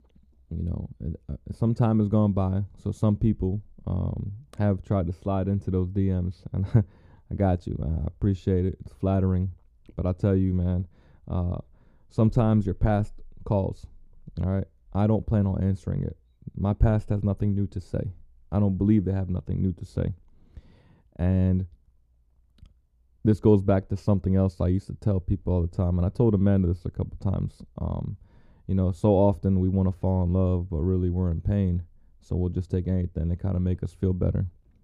you know, and, uh, some time has gone by, so some people um, have tried to slide into those DMs. And I got you. Man. I appreciate it. It's flattering. But I tell you, man, uh, sometimes your past calls. All right. I don't plan on answering it. My past has nothing new to say. I don't believe they have nothing new to say. And this goes back to something else I used to tell people all the time. And I told Amanda this a couple times. Um, you know, so often we want to fall in love, but really we're in pain. So we'll just take anything to kind of make us feel better.